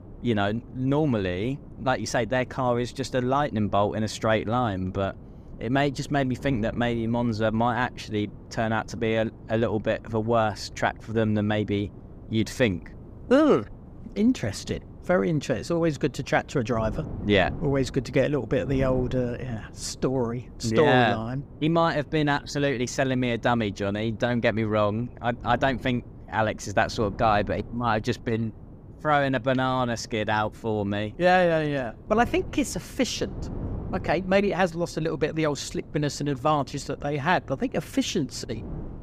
you know normally like you say their car is just a lightning bolt in a straight line but it may just made me think that maybe monza might actually turn out to be a, a little bit of a worse track for them than maybe you'd think oh interesting very interesting it's always good to chat to a driver yeah always good to get a little bit of the older uh, yeah story storyline yeah. he might have been absolutely selling me a dummy johnny don't get me wrong i I don't think alex is that sort of guy but he might have just been throwing a banana skid out for me yeah yeah yeah well i think it's efficient okay maybe it has lost a little bit of the old slippiness and advantage that they had but i think efficiency